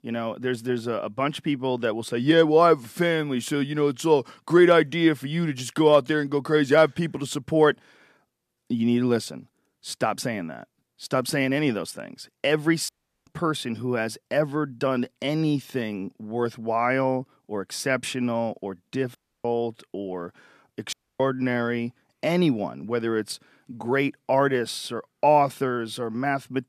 you know there's there's a, a bunch of people that will say yeah well i have a family so you know it's a great idea for you to just go out there and go crazy i have people to support you need to listen stop saying that stop saying any of those things every person who has ever done anything worthwhile or exceptional or difficult or extraordinary anyone whether it's Great artists or authors or